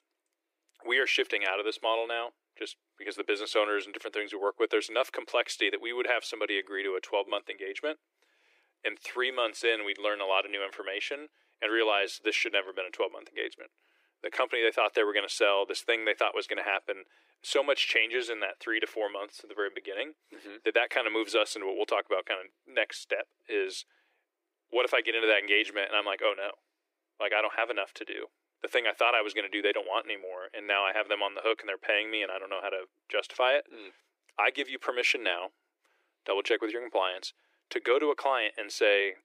We are shifting out of this model now just because the business owners and different things we work with, there's enough complexity that we would have somebody agree to a 12 month engagement. And three months in, we'd learn a lot of new information and realize this should never have been a 12 month engagement the company they thought they were going to sell this thing they thought was going to happen so much changes in that three to four months at the very beginning mm-hmm. that that kind of moves us into what we'll talk about kind of next step is what if i get into that engagement and i'm like oh no like i don't have enough to do the thing i thought i was going to do they don't want anymore and now i have them on the hook and they're paying me and i don't know how to justify it mm. i give you permission now double check with your compliance to go to a client and say